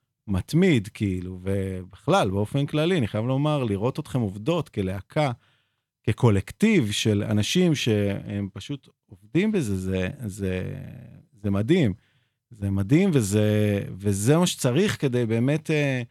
מתמיד כאילו, ובכלל באופן כללי, אני חייב לומר, לראות אתכם עובדות כלהקה, קולקטיב של אנשים שהם פשוט עובדים בזה, זה, זה, זה מדהים. זה מדהים וזה, וזה מה שצריך כדי באמת uh,